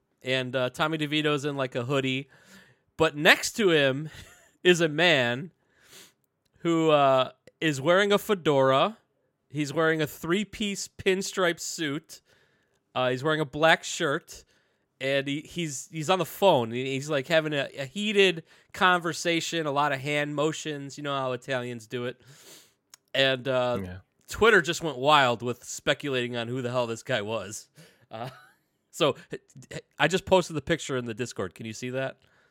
and uh, Tommy DeVito's in like a hoodie. But next to him is a man who uh, is wearing a fedora. He's wearing a three-piece pinstripe suit. Uh, he's wearing a black shirt, and he, he's he's on the phone. He's like having a, a heated conversation. A lot of hand motions. You know how Italians do it. And uh, yeah. Twitter just went wild with speculating on who the hell this guy was. Uh, so I just posted the picture in the Discord. Can you see that?